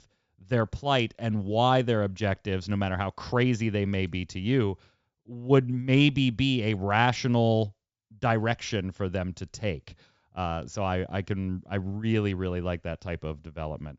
their plight and why their objectives, no matter how crazy they may be to you, would maybe be a rational direction for them to take. Uh, so I, I can I really, really like that type of